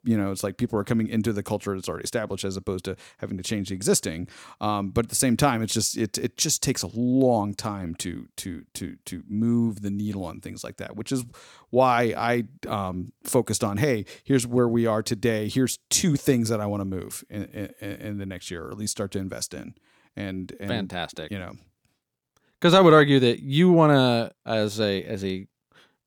you know it's like people are coming into the culture that's already established as opposed to having to change the existing um, but at the same time it's just it, it just takes a long time to to to to move the needle on things like that, which is why I um, focused on hey here's where we are today here's two things that I want to move in, in, in the next year or at least start to invest in and, and fantastic you know. Because I would argue that you want to, as a as a